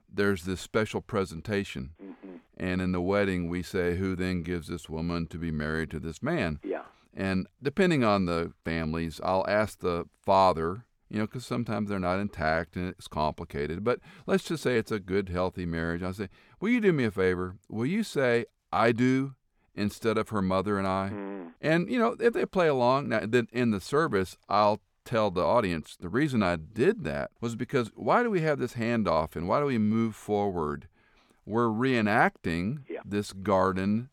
there's this special presentation. Mm-hmm. And in the wedding, we say, Who then gives this woman to be married to this man? Yeah. And depending on the families, I'll ask the father, you know, because sometimes they're not intact and it's complicated. But let's just say it's a good, healthy marriage. I'll say, Will you do me a favor? Will you say, I do, instead of her mother and I? Mm-hmm. And, you know, if they play along, now, then in the service, I'll tell the audience the reason I did that was because why do we have this handoff and why do we move forward? We're reenacting yeah. this garden